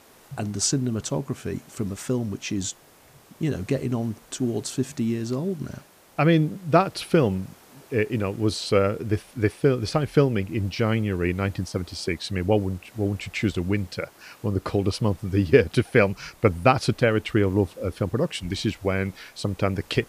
and the cinematography from a film which is you know getting on towards 50 years old now i mean that film you know, it was uh, they, they started filming in January 1976. I mean, why wouldn't, you, why wouldn't you choose the winter, one of the coldest months of the year to film? But that's a territory of film production. This is when sometimes the kit,